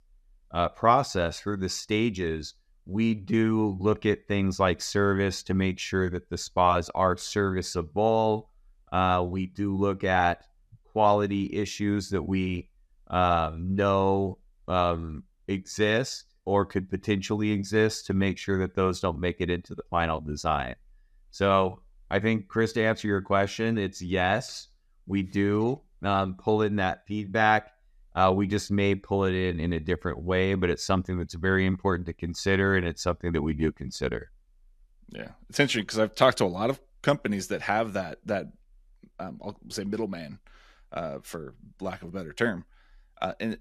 uh, process through the stages we do look at things like service to make sure that the spas are serviceable uh, we do look at quality issues that we uh, know um, exist or could potentially exist to make sure that those don't make it into the final design. so i think, chris, to answer your question, it's yes. we do um, pull in that feedback. Uh, we just may pull it in in a different way, but it's something that's very important to consider and it's something that we do consider. yeah, it's interesting because i've talked to a lot of companies that have that, that, um, i'll say, middleman. Uh, for lack of a better term, uh,